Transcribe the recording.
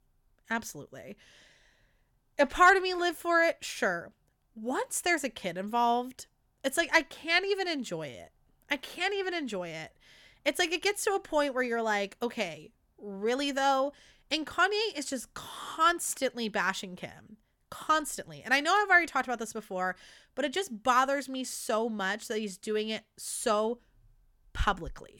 Absolutely. A part of me live for it? Sure. Once there's a kid involved, it's like, I can't even enjoy it. I can't even enjoy it. It's like, it gets to a point where you're like, okay, really though? And Kanye is just constantly bashing Kim. Constantly. And I know I've already talked about this before, but it just bothers me so much that he's doing it so publicly.